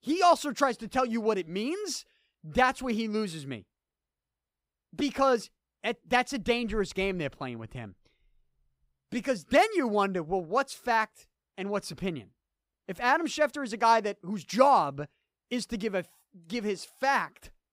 He also tries to tell you what it means. That's where he loses me, because at, that's a dangerous game they're playing with him. Because then you wonder, well, what's fact and what's opinion? If Adam Schefter is a guy that whose job is to give a give his fact,